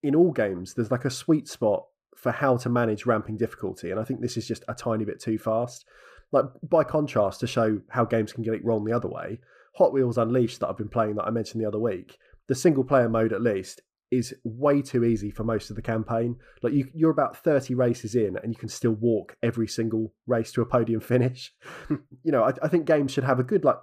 in all games there's like a sweet spot for how to manage ramping difficulty and i think this is just a tiny bit too fast like by contrast to show how games can get it wrong the other way hot wheels unleashed that i've been playing that i mentioned the other week the single player mode at least is way too easy for most of the campaign. Like you, you're about thirty races in, and you can still walk every single race to a podium finish. you know, I, I think games should have a good like